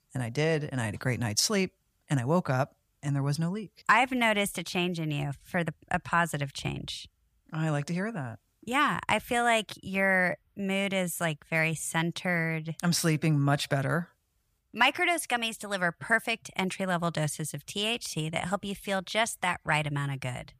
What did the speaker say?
And I did. And I had a great night's sleep and I woke up and there was no leak. I've noticed a change in you for the, a positive change. I like to hear that. Yeah, I feel like your mood is like very centered. I'm sleeping much better. Microdose gummies deliver perfect entry level doses of THC that help you feel just that right amount of good.